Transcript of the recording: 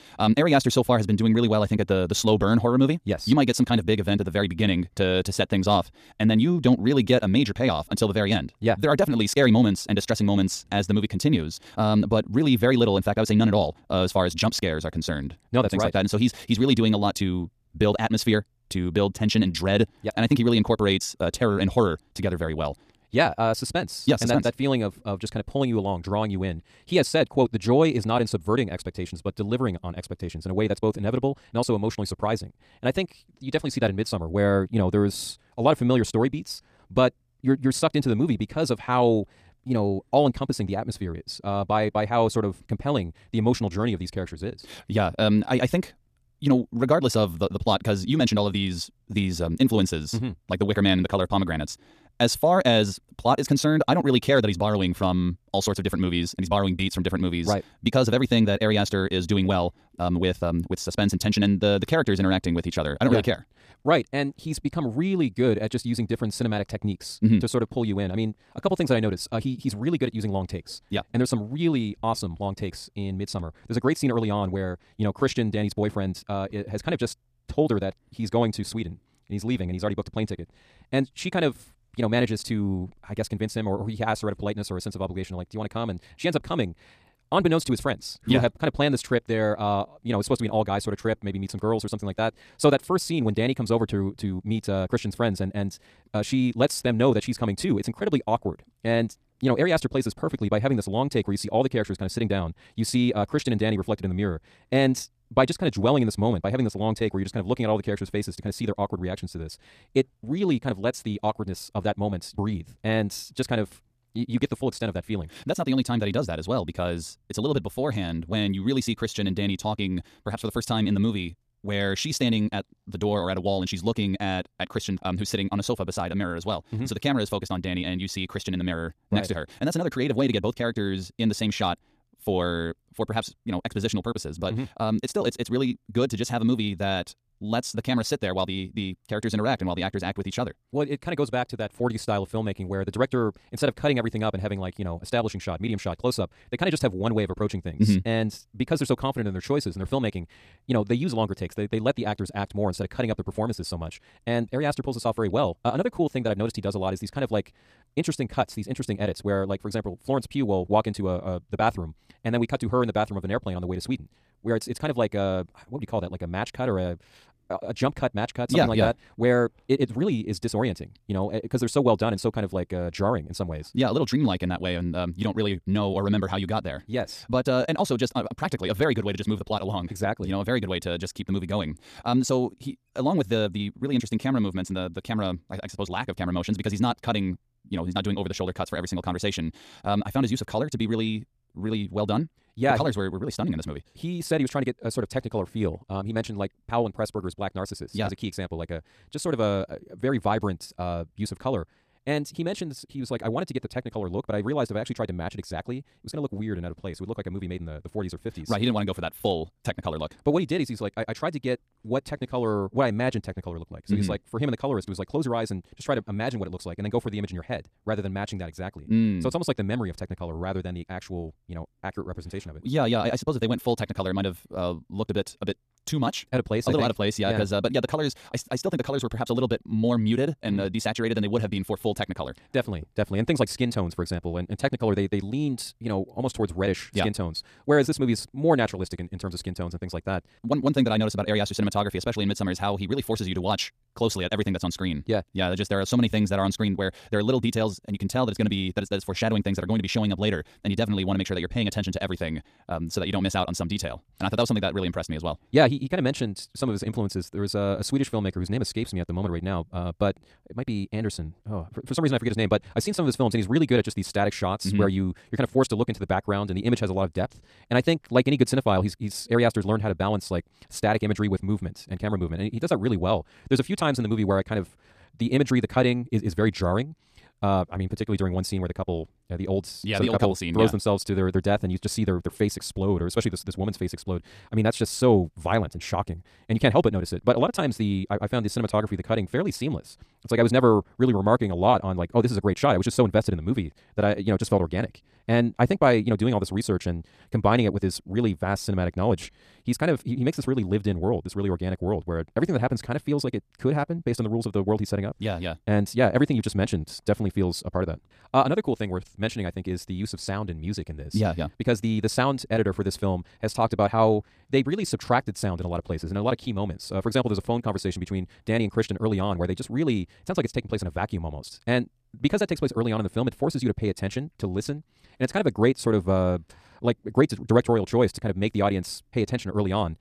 Um, Ari Aster so far has been doing really well, I think, at the, the slow burn horror movie. Yes. You might get some kind of big event at the very beginning to, to set things off. And then you don't really get a major payoff until the very end. Yeah. There are definitely scary moments and distressing moments as the movie continues. Um, but really very little, in fact, I would say none at all, uh, as far as jump scares are concerned. No, that's things right. like that. And so he's, he's really doing a lot to build atmosphere, to build tension and dread, yeah, and I think he really incorporates uh, terror and horror together very well. yeah, uh, suspense yes, yeah, suspense. and that, that feeling of of just kind of pulling you along, drawing you in. He has said, quote, "The joy is not in subverting expectations but delivering on expectations in a way that's both inevitable and also emotionally surprising." And I think you definitely see that in Midsummer where, you know, there's a lot of familiar story beats, but you're you're sucked into the movie because of how, you know, all encompassing the atmosphere is, uh, by by how sort of compelling the emotional journey of these characters is. Yeah. Um I, I think you know, regardless of the, the plot, because you mentioned all of these these um, influences, mm-hmm. like the Wicker Man and The Color of Pomegranates, as far as plot is concerned, I don't really care that he's borrowing from all sorts of different movies and he's borrowing beats from different movies, right? Because of everything that Ariaster is doing well um, with um, with suspense and tension and the the characters interacting with each other, I don't really yeah. care. Right, and he's become really good at just using different cinematic techniques mm-hmm. to sort of pull you in. I mean, a couple of things that I notice: uh, he he's really good at using long takes. Yeah, and there's some really awesome long takes in *Midsummer*. There's a great scene early on where you know Christian, Danny's boyfriend, uh, has kind of just told her that he's going to Sweden and he's leaving, and he's already booked a plane ticket. And she kind of, you know, manages to, I guess, convince him, or, or he asks her out of politeness or a sense of obligation, like, do you want to come? And she ends up coming, unbeknownst to his friends, who yeah. have kind of planned this trip there. Uh, you know, it's supposed to be an all guys sort of trip, maybe meet some girls or something like that. So that first scene when Danny comes over to to meet uh, Christian's friends and and. Uh, she lets them know that she's coming too. It's incredibly awkward. And, you know, Ari Aster plays this perfectly by having this long take where you see all the characters kind of sitting down. You see uh, Christian and Danny reflected in the mirror. And by just kind of dwelling in this moment, by having this long take where you're just kind of looking at all the characters' faces to kind of see their awkward reactions to this, it really kind of lets the awkwardness of that moment breathe and just kind of you get the full extent of that feeling that's not the only time that he does that as well because it's a little bit beforehand when you really see christian and danny talking perhaps for the first time in the movie where she's standing at the door or at a wall and she's looking at at christian um, who's sitting on a sofa beside a mirror as well mm-hmm. and so the camera is focused on danny and you see christian in the mirror Right. Next to her, and that's another creative way to get both characters in the same shot for for perhaps you know expositional purposes. But mm-hmm. um, it's still it's it's really good to just have a movie that lets the camera sit there while the the characters interact and while the actors act with each other. Well, it, it kind of goes back to that '40s style of filmmaking, where the director, instead of cutting everything up and having like you know establishing shot, medium shot, close up, they kind of just have one way of approaching things. Mm-hmm. And because they're so confident in their choices and their filmmaking, you know, they use longer takes. They they let the actors act more instead of cutting up their performances so much. And Ari Aster pulls this off very well. Uh, another cool thing that I've noticed he does a lot is these kind of like. Interesting cuts, these interesting edits, where, like, for example, Florence Pugh will walk into a, a the bathroom, and then we cut to her in the bathroom of an airplane on the way to Sweden, where it's it's kind of like a, what would you call that? Like a match cut or a a, a jump cut, match cut, something yeah, like yeah. that, where it it really is disorienting. You know, because they're so well done and so kind of like uh, jarring in some ways. Yeah, a little dreamlike in that way, and um, you don't really know or remember how you got there. Yes, but uh, and also just uh, practically a very good way to just move the plot along. Exactly, you know, a very good way to just keep the movie going. Um, so he, along with the the really interesting camera movements and the the camera, I, I suppose, lack of camera motions because he's not cutting. You know, he's not doing over the shoulder cuts for every single conversation. Um, I found his use of color to be really, really well done. Yeah. The colors he, were, were really stunning in this movie. He said he was trying to get a sort of technical or feel. Um, he mentioned like Powell and Pressburger's Black Narcissus yeah. as a key example, like a, just sort of a, a very vibrant uh, use of color. And he mentioned, he was like, I wanted to get the Technicolor look, but I realized if I actually tried to match it exactly, it was going to look weird and out of place. It would look like a movie made in the, the 40s or 50s. Right, he didn't want to go for that full Technicolor look. But what he did is he's like, I, I tried to get what Technicolor, what I imagined Technicolor looked like. So mm-hmm. he's like, for him and the colorist, it was like, close your eyes and just try to imagine what it looks like and then go for the image in your head. Rather than matching that exactly. Mm. so it's almost like the memory of Technicolor rather than the actual you know accurate representation of it. Yeah, yeah, I, I suppose if they went full Technicolor it might have uh, looked a bit a bit too much out of place a I little think. out of place yeah because yeah. uh, but yeah the colors I, st- I still think the colors were perhaps a little bit more muted and mm. uh, desaturated than they would have been for full Technicolor. Definitely. Definitely. And things like skin tones, for example, and, and technicolor they, they leaned, you know, almost towards reddish skin yeah. tones. Whereas this movie is more naturalistic in, in terms of skin tones and things like that. One one thing that I notice about Ariaster cinematography, especially in midsummer, is how he really forces you to watch. Closely at everything that's on screen. Yeah, yeah. Just there are so many things that are on screen where there are little details, and you can tell that it's going to be that it's that it's foreshadowing things that are going to be showing up later, and you definitely want to make sure that you're paying attention to everything um, so that you don't miss out on some detail. And I thought that was something that really impressed me as well. Yeah, he he kind of mentioned some of his influences. There was a, a Swedish filmmaker whose name escapes me at the moment right now, uh, but. It might be Anderson. Oh, for, for some reason I forget his name, but I've seen some of his films and he's really good at just these static shots mm-hmm. where you are kind of forced to look into the background and the image has a lot of depth. And I think like any good cinephile, he's he's Ari Aster has learned how to balance like static imagery with movement and camera movement and he, he does that really well. There's a few times in the movie where I kind of the imagery, the cutting is is very jarring. Uh, i mean particularly during one scene where the couple uh, the old yeah the couple old couple scene throws yeah. themselves to their their death and you just see their their face explode or especially this this woman's face explode i mean that's just so violent and shocking and you can't help but notice it but a lot of times the i, I found the cinematography the cutting fairly seamless it's like i was never really remarking a lot on like oh this is a great shot i was just so invested in the movie that I, you know, just felt organic. And I think by, you know, doing all this research and combining it with his really vast cinematic knowledge, he's kind of, he, he makes this really lived in world, this really organic world where everything that happens kind of feels like it could happen based on the rules of the world he's setting up. Yeah, yeah. And yeah, everything you just mentioned definitely feels a part of that. Uh, another cool thing worth mentioning, I think, is the use of sound and music in this. Yeah, yeah. Because the, the sound editor for this film has talked about how they really subtracted sound in a lot of places and in a lot of key moments. Uh, for example, there's a phone conversation between Danny and Christian early on where they just really, it sounds like it's taking place in a vacuum almost. And because that takes place early on in the film, it forces you to pay attention, to listen and it's kind of a great sort of uh, like great directorial choice to kind of make the audience pay attention early on